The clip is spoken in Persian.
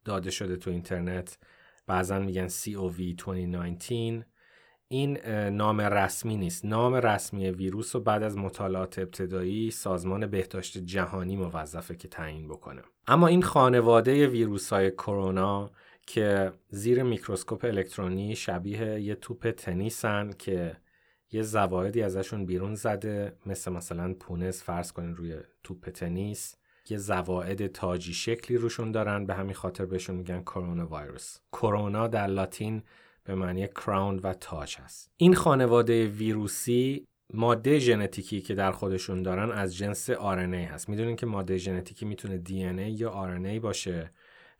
داده شده تو اینترنت بعضا میگن COV2019 این نام رسمی نیست نام رسمی ویروس رو بعد از مطالعات ابتدایی سازمان بهداشت جهانی موظفه که تعیین بکنه اما این خانواده ویروس های کرونا که زیر میکروسکوپ الکترونی شبیه یه توپ تنیسن که یه زوایدی ازشون بیرون زده مثل مثلا پونز فرض کنید روی توپ تنیس یه زوائد تاجی شکلی روشون دارن به همین خاطر بهشون میگن کرونا ویروس. کرونا در لاتین به معنی و تاج هست این خانواده ویروسی ماده ژنتیکی که در خودشون دارن از جنس آر ای هست میدونین که ماده ژنتیکی میتونه دی ای یا آر ای باشه